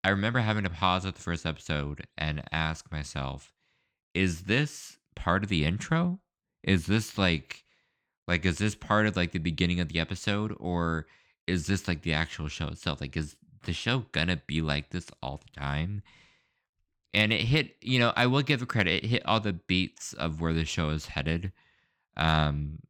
I remember having to pause at the first episode and ask myself, is this part of the intro? Is this like, like is this part of like the beginning of the episode or? is this like the actual show itself like is the show gonna be like this all the time and it hit you know i will give a credit it hit all the beats of where the show is headed um